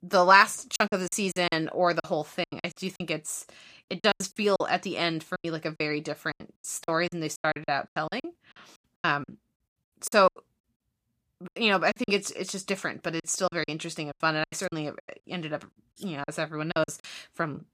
the last chunk of the season or the whole thing, I do think it's it does feel at the end for me like a very different story than they started out telling. Um, so you know, I think it's it's just different, but it's still very interesting and fun, and I certainly ended up. You know, as everyone knows from